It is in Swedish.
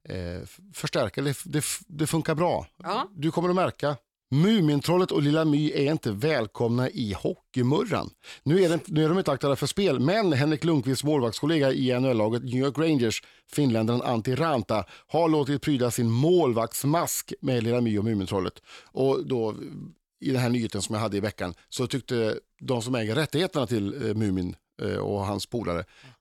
förstärka, det, det, det funkar bra, ja. du kommer att märka Mumintrollet och Lilla My är inte välkomna i hockeymurran. Nu är de, nu är de inte aktuella för spel men Henrik Lundqvists målvaktskollega i NHL-laget New York Rangers finländaren Antti Ranta har låtit pryda sin målvaktsmask med Lilla My och, och då I den här nyheten som jag hade i veckan så tyckte de som äger rättigheterna till Mumin och hans polare